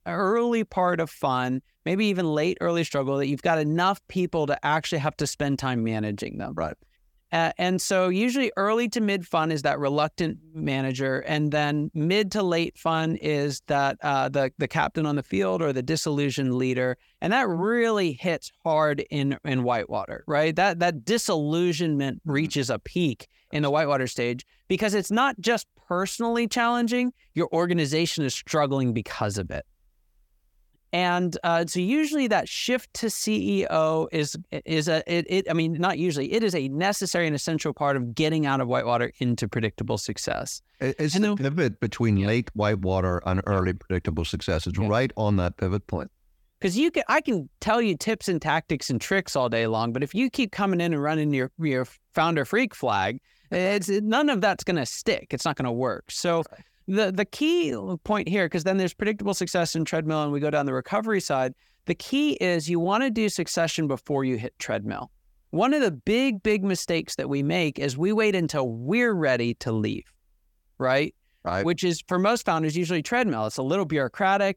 early part of fun, maybe even late early struggle, that you've got enough people to actually have to spend time managing them. Right. Uh, and so usually early to mid fun is that reluctant manager, and then mid to late fun is that uh, the the captain on the field or the disillusioned leader. And that really hits hard in in whitewater. Right. That that disillusionment reaches a peak in the whitewater stage because it's not just Personally, challenging your organization is struggling because of it, and uh, so usually that shift to CEO is is a it, it. I mean, not usually it is a necessary and essential part of getting out of whitewater into predictable success. It's, it's the pivot between yeah. late whitewater and early yeah. predictable success. Okay. It's right on that pivot point. Because you can, I can tell you tips and tactics and tricks all day long, but if you keep coming in and running your your founder freak flag it's none of that's going to stick. It's not going to work. so right. the the key point here, because then there's predictable success in treadmill and we go down the recovery side, the key is you want to do succession before you hit treadmill. One of the big, big mistakes that we make is we wait until we're ready to leave, right? Right Which is for most founders, usually treadmill. It's a little bureaucratic.